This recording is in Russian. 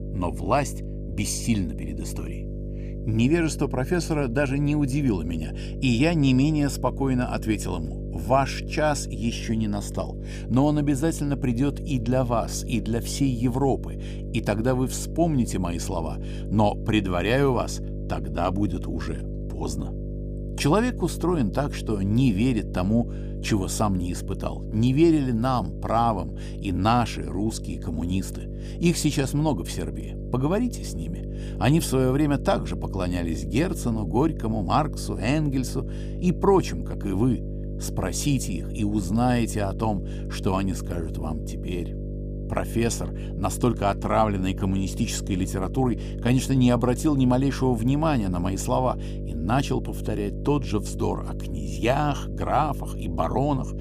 Но власть бессильна перед историей. Невежество профессора даже не удивило меня, и я не менее спокойно ответил ему. «Ваш час еще не настал, но он обязательно придет и для вас, и для всей Европы, и тогда вы вспомните мои слова, но, предваряю вас, тогда будет уже поздно». Человек устроен так, что не верит тому, чего сам не испытал. Не верили нам, правам и наши русские коммунисты. Их сейчас много в Сербии. Поговорите с ними. Они в свое время также поклонялись Герцену, Горькому, Марксу, Энгельсу и прочим, как и вы. Спросите их и узнаете о том, что они скажут вам теперь. Профессор, настолько отравленный коммунистической литературой, конечно, не обратил ни малейшего внимания на мои слова и начал повторять тот же вздор о князьях, графах и баронах,